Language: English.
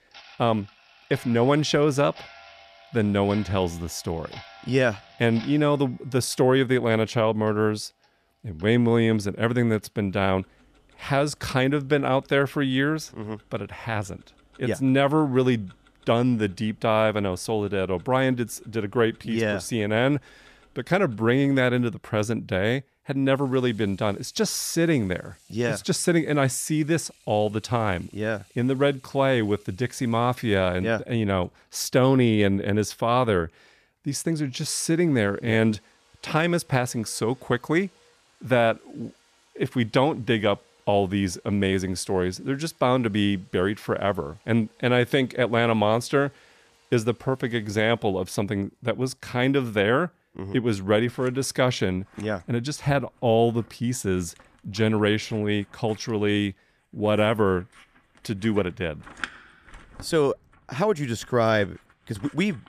Um, if no one shows up, then no one tells the story. Yeah. And you know the the story of the Atlanta child murders. And Wayne Williams and everything that's been down has kind of been out there for years, mm-hmm. but it hasn't. It's yeah. never really done the deep dive. I know Soledad O'Brien did did a great piece yeah. for CNN, but kind of bringing that into the present day had never really been done. It's just sitting there. Yeah. it's just sitting. And I see this all the time. Yeah, in the red clay with the Dixie Mafia and, yeah. and you know Stony and, and his father. These things are just sitting there, and time is passing so quickly. That if we don't dig up all these amazing stories, they're just bound to be buried forever. And and I think Atlanta Monster is the perfect example of something that was kind of there. Mm-hmm. It was ready for a discussion. Yeah, and it just had all the pieces, generationally, culturally, whatever, to do what it did. So how would you describe? Because we we